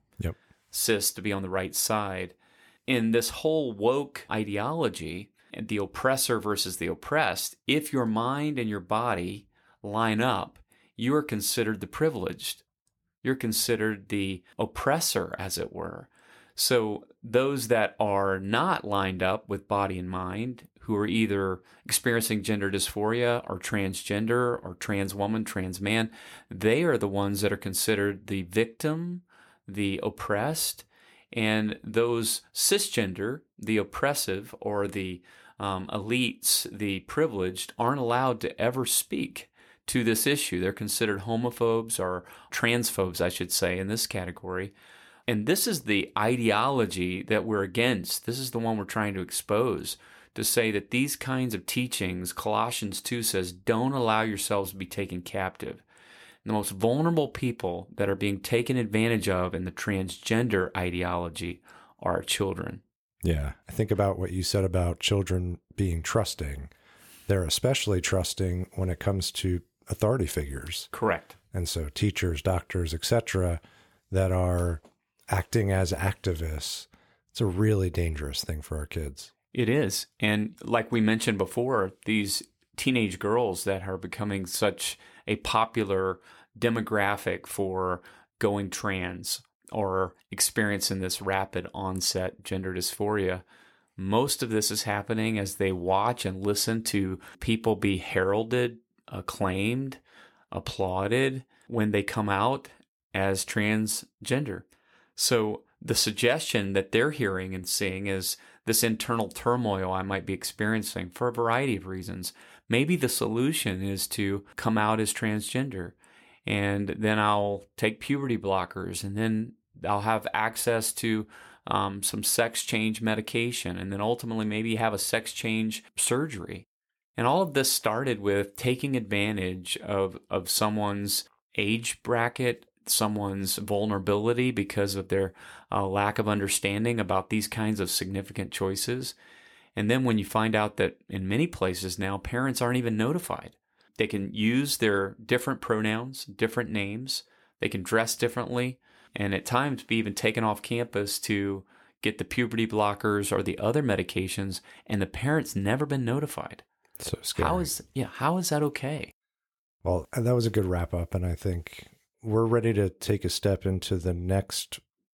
yep. cis to be on the right side. In this whole woke ideology, the oppressor versus the oppressed, if your mind and your body line up, you are considered the privileged. You're considered the oppressor, as it were. So, those that are not lined up with body and mind, who are either experiencing gender dysphoria or transgender or trans woman, trans man, they are the ones that are considered the victim, the oppressed, and those cisgender, the oppressive, or the um, elites, the privileged, aren't allowed to ever speak to this issue. They're considered homophobes or transphobes, I should say, in this category and this is the ideology that we're against this is the one we're trying to expose to say that these kinds of teachings Colossians 2 says don't allow yourselves to be taken captive and the most vulnerable people that are being taken advantage of in the transgender ideology are children yeah i think about what you said about children being trusting they're especially trusting when it comes to authority figures correct and so teachers doctors etc that are Acting as activists, it's a really dangerous thing for our kids. It is. And like we mentioned before, these teenage girls that are becoming such a popular demographic for going trans or experiencing this rapid onset gender dysphoria, most of this is happening as they watch and listen to people be heralded, acclaimed, applauded when they come out as transgender. So, the suggestion that they're hearing and seeing is this internal turmoil I might be experiencing for a variety of reasons. Maybe the solution is to come out as transgender, and then I'll take puberty blockers, and then I'll have access to um, some sex change medication, and then ultimately maybe have a sex change surgery. And all of this started with taking advantage of, of someone's age bracket someone's vulnerability because of their uh, lack of understanding about these kinds of significant choices. And then when you find out that in many places now parents aren't even notified. They can use their different pronouns, different names, they can dress differently, and at times be even taken off campus to get the puberty blockers or the other medications and the parents never been notified. So, scary. how is yeah, how is that okay? Well, that was a good wrap up and I think we're ready to take a step into the next